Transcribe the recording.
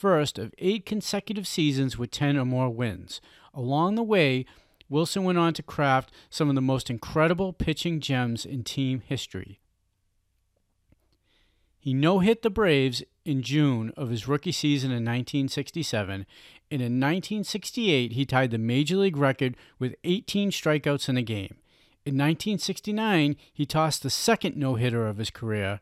of eight consecutive seasons with 10 or more wins. Along the way, Wilson went on to craft some of the most incredible pitching gems in team history. He no hit the Braves in June of his rookie season in 1967, and in 1968 he tied the Major League record with 18 strikeouts in a game. In 1969, he tossed the second no hitter of his career, and in